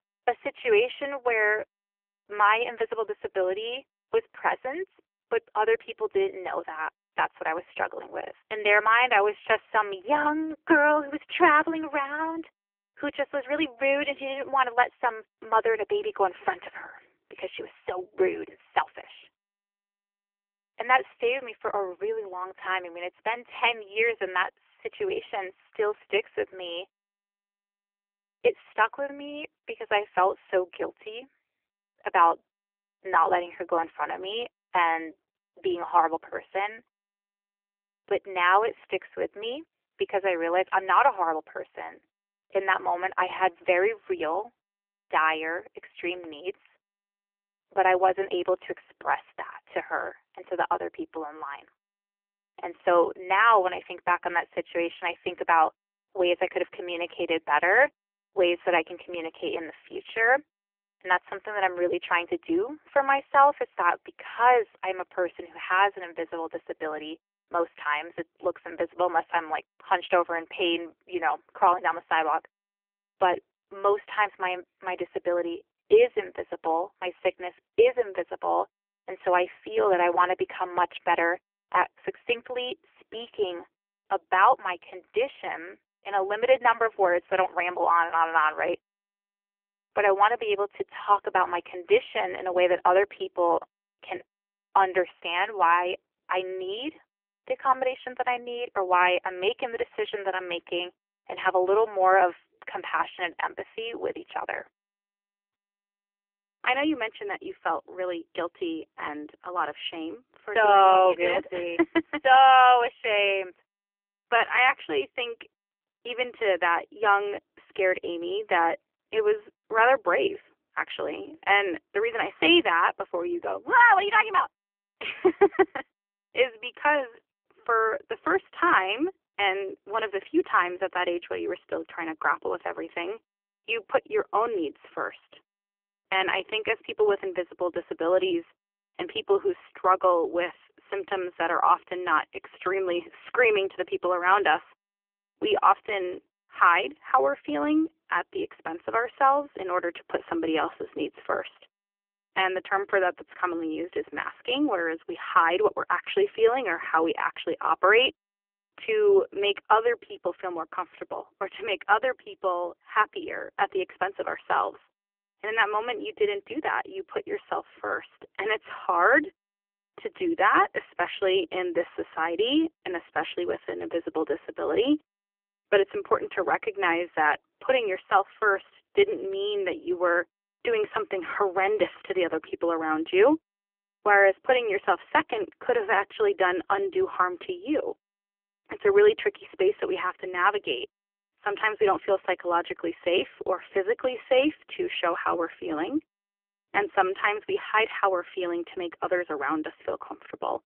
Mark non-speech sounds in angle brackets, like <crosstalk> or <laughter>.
a situation where my invisible disability was present, but other people didn't know that. That's what I was struggling with. In their mind, I was just some young girl who was traveling around, who just was really rude and she didn't want to let some mother and a baby go in front of her because she was so rude and selfish. And that stayed with me for a really long time. I mean, it's been 10 years and that situation still sticks with me. It stuck with me because I felt so guilty about not letting her go in front of me and being a horrible person. But now it sticks with me because I realize I'm not a horrible person. In that moment, I had very real, dire, extreme needs, but I wasn't able to express that to her and to the other people in line. And so now when I think back on that situation, I think about ways I could have communicated better, ways that I can communicate in the future. And that's something that I'm really trying to do for myself is that because I'm a person who has an invisible disability, most times it looks invisible unless I'm like hunched over in pain, you know, crawling down the sidewalk. But most times my, my disability is invisible, my sickness is invisible. And so I feel that I want to become much better at succinctly speaking about my condition in a limited number of words. So I don't ramble on and on and on, right? But I want to be able to talk about my condition in a way that other people can understand why I need the accommodation that I need or why I'm making the decision that I'm making and have a little more of compassion and empathy with each other. I know you mentioned that you felt really guilty and a lot of shame for so doing what you guilty. did. <laughs> so ashamed. But I actually think even to that young, scared Amy, that it was rather brave, actually. And the reason I say that before you go, Whoa, what are you talking about? <laughs> is because for the first time, and one of the few times at that age where you were still trying to grapple with everything, you put your own needs first. And I think, as people with invisible disabilities and people who struggle with symptoms that are often not extremely screaming to the people around us, we often hide how we're feeling at the expense of ourselves in order to put somebody else's needs first. And the term for that that's commonly used is masking, whereas we hide what we're actually feeling or how we actually operate to make other people feel more comfortable or to make other people happier at the expense of ourselves. And in that moment, you didn't do that. You put yourself first. And it's hard to do that, especially in this society and especially with an invisible disability. But it's important to recognize that putting yourself first didn't mean that you were. Doing something horrendous to the other people around you, whereas putting yourself second could have actually done undue harm to you. It's a really tricky space that we have to navigate. Sometimes we don't feel psychologically safe or physically safe to show how we're feeling. And sometimes we hide how we're feeling to make others around us feel comfortable.